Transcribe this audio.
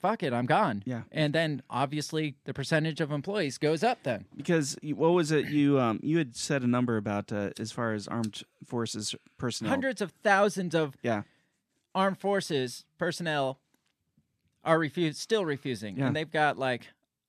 it, I'm gone." Yeah, and then obviously the percentage of employees goes up then. Because what was it you um, you had said a number about uh, as far as armed forces personnel? Hundreds of thousands of yeah, armed forces personnel are refu- still refusing, yeah. and they've got like